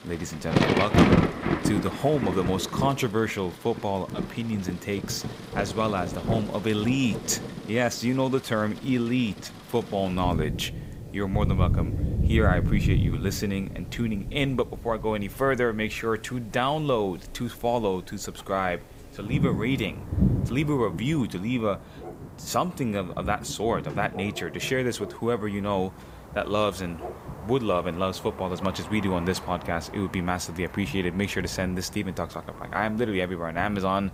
ladies and gentlemen, welcome to the home of the most controversial football opinions and takes as well as the home of elite yes you know the term elite football knowledge you're more than welcome here i appreciate you listening and tuning in but before i go any further make sure to download to follow to subscribe to leave a rating to leave a review to leave a something of, of that sort of that nature to share this with whoever you know that loves and would love and loves football as much as we do on this podcast. It would be massively appreciated. Make sure to send this Steven Talks soccer pack. I am literally everywhere on Amazon